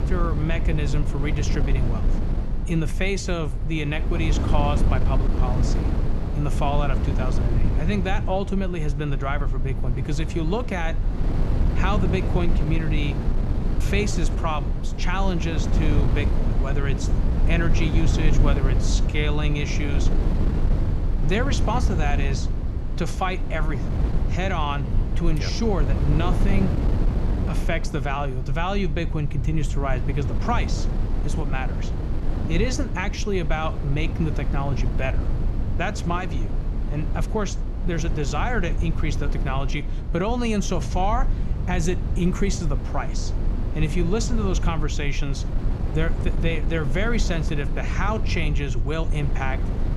mechanism for redistributing wealth. In the face of the inequities caused by public policy in the fallout of 2008, I think that ultimately has been the driver for Bitcoin. Because if you look at how the Bitcoin community faces problems, challenges to Bitcoin, whether it's the energy usage, whether it's scaling issues, their response to that is to fight everything head on mm-hmm. to ensure yeah. that nothing affects the value, that the value of Bitcoin continues to rise because the price is what matters. It isn't actually about making the technology better. That's my view. And of course, there's a desire to increase the technology, but only insofar as it increases the price. And if you listen to those conversations, they're, they, they're very sensitive to how changes will impact